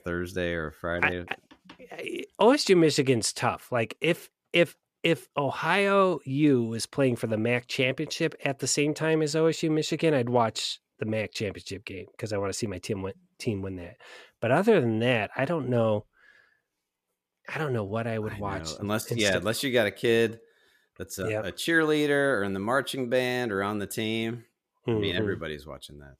Thursday or a Friday. I, I, I, OSU Michigan's tough. Like if if. If Ohio U is playing for the MAC championship at the same time as OSU Michigan, I'd watch the MAC championship game because I want to see my team win, team win that. But other than that, I don't know. I don't know what I would I watch know. unless yeah, of- unless you got a kid that's a, yep. a cheerleader or in the marching band or on the team. I mean, mm-hmm. everybody's watching that.